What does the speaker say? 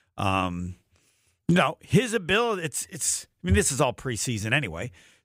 um, no, his ability—it's—it's. It's, I mean, this is all preseason anyway,